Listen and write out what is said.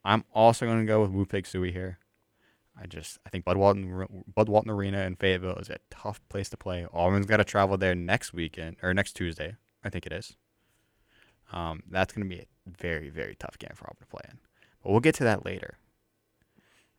I'm also going to go with Whoopig suey here. I just I think Bud Walton Bud Walton Arena in Fayetteville is a tough place to play. Auburn's got to travel there next weekend or next Tuesday, I think it is. Um, that's going to be a very, very tough game for Auburn to play in. but we'll get to that later.